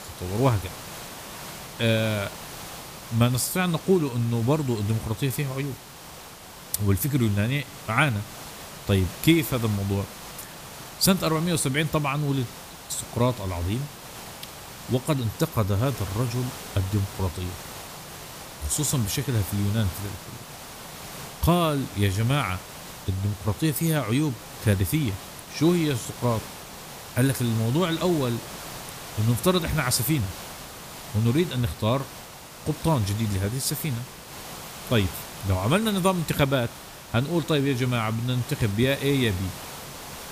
تتطور وهكذا آه ما نستطيع ان نقوله انه برضه الديمقراطيه فيها عيوب. والفكر اليوناني عانى. طيب كيف هذا الموضوع؟ سنة 470 طبعا ولد سقراط العظيم وقد انتقد هذا الرجل الديمقراطيه. خصوصا بشكلها في اليونان في ذلك الوقت. قال يا جماعه الديمقراطيه فيها عيوب كارثيه. شو هي سقراط؟ قال لك الموضوع الاول انه نفترض احنا على ونريد ان نختار قبطان جديد لهذه السفينة. طيب لو عملنا نظام انتخابات هنقول طيب يا جماعة بدنا ننتخب يا إيه يا بي.